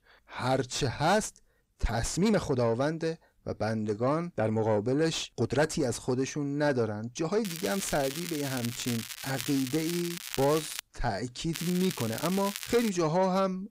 هرچه هست تصمیم خداونده و بندگان در مقابلش قدرتی از خودشون ندارند. جاهای دیگه هم سعدی به یه همچین عقیده باز تأکید میکنه اما خیلی جاها هم